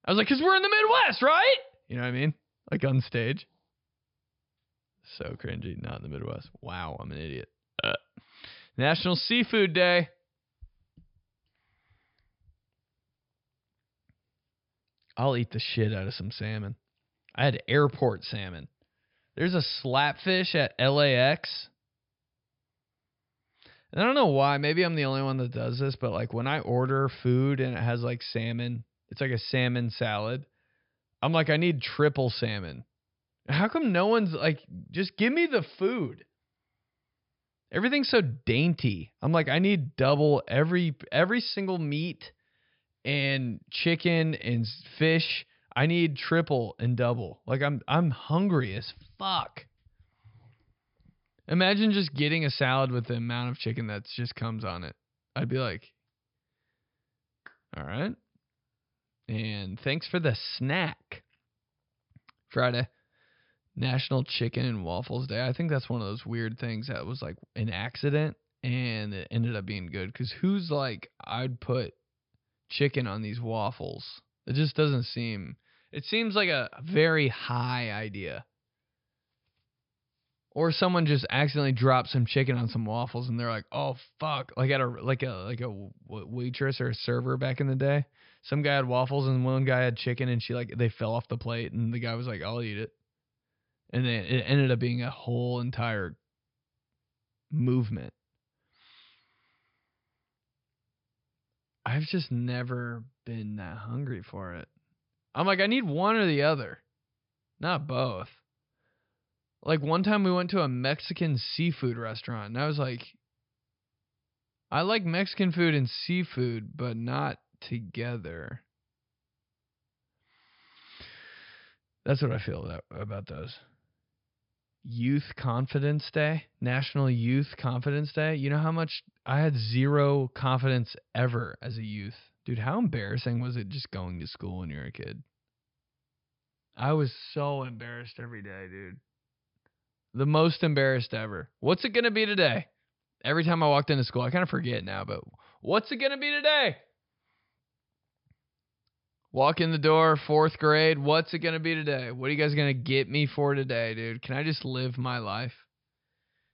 i was like because we're in the midwest right you know what i mean like on stage So cringy, not in the Midwest. Wow, I'm an idiot. National Seafood Day. I'll eat the shit out of some salmon. I had airport salmon. There's a slapfish at LAX. And I don't know why, maybe I'm the only one that does this, but like when I order food and it has like salmon, it's like a salmon salad, I'm like, I need triple salmon. How come no one's like just give me the food? Everything's so dainty. I'm like I need double every every single meat and chicken and fish. I need triple and double. Like I'm I'm hungry as fuck. Imagine just getting a salad with the amount of chicken that just comes on it. I'd be like All right. And thanks for the snack. Friday. National Chicken and Waffles Day. I think that's one of those weird things that was like an accident, and it ended up being good. Because who's like, I'd put chicken on these waffles. It just doesn't seem. It seems like a very high idea. Or someone just accidentally dropped some chicken on some waffles, and they're like, "Oh fuck!" Like at a like a like a waitress or a server back in the day. Some guy had waffles, and one guy had chicken, and she like they fell off the plate, and the guy was like, "I'll eat it." And it ended up being a whole entire movement. I've just never been that hungry for it. I'm like, I need one or the other, not both. Like one time we went to a Mexican seafood restaurant, and I was like, I like Mexican food and seafood, but not together. That's what I feel about those. Youth Confidence Day, National Youth Confidence Day. You know how much I had zero confidence ever as a youth. Dude, how embarrassing was it just going to school when you're a kid? I was so embarrassed every day, dude. The most embarrassed ever. What's it going to be today? Every time I walked into school, I kind of forget now, but what's it going to be today? Walk in the door, fourth grade. What's it gonna be today? What are you guys gonna get me for today, dude? Can I just live my life?